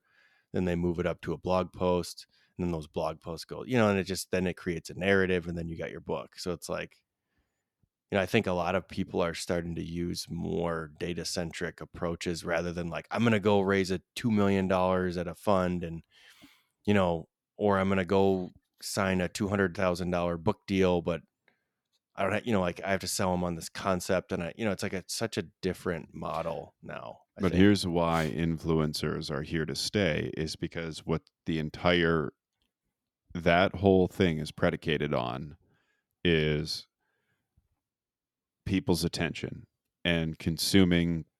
then they move it up to a blog post. And then those blog posts go, you know, and it just then it creates a narrative, and then you got your book. So it's like, you know, I think a lot of people are starting to use more data centric approaches rather than like I'm gonna go raise a two million dollars at a fund, and you know, or I'm gonna go sign a two hundred thousand dollar book deal, but I don't, have, you know, like I have to sell them on this concept, and I, you know, it's like a such a different model now. I but think. here's why influencers are here to stay is because what the entire that whole thing is predicated on is people's attention and consuming